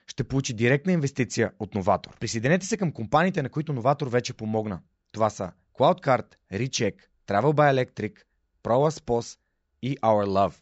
ще получи директна инвестиция от Новатор. Присъединете се към компаниите, на които Новатор вече помогна. Това са CloudCard, Recheck, Travel by Electric, Pro-A-S-Pos и Our Love.